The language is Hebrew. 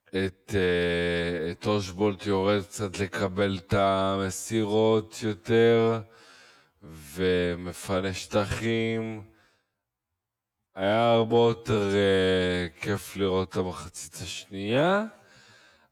אע, את רושבולט יורד קצת לקבל את המסירות יותר, ומפני שטחים. היה הרבה יותר אע, כיף לראות את המחצית השנייה,